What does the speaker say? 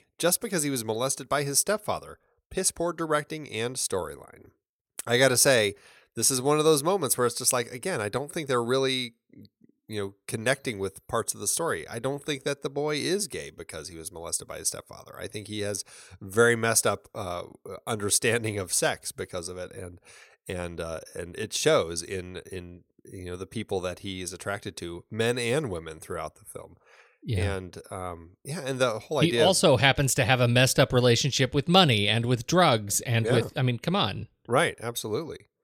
just because he was molested by his stepfather. Piss poor directing and storyline. I gotta say, this is one of those moments where it's just like, again, I don't think they're really you know connecting with parts of the story. I don't think that the boy is gay because he was molested by his stepfather. I think he has very messed up uh understanding of sex because of it and and uh and it shows in in you know the people that he is attracted to, men and women throughout the film. Yeah. And um yeah, and the whole idea He also is, happens to have a messed up relationship with money and with drugs and yeah. with I mean, come on. Right, absolutely.